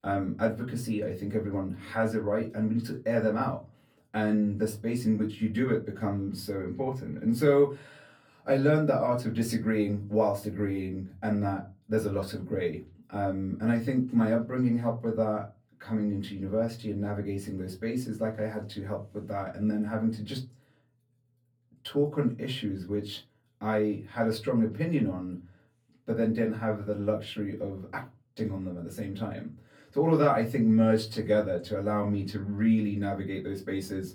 um, advocacy i think everyone has a right and we need to air them out and the space in which you do it becomes so important and so i learned the art of disagreeing whilst agreeing and that there's a lot of gray um, and i think my upbringing helped with that coming into university and navigating those spaces like i had to help with that and then having to just talk on issues, which I had a strong opinion on, but then didn't have the luxury of acting on them at the same time. So all of that, I think, merged together to allow me to really navigate those spaces,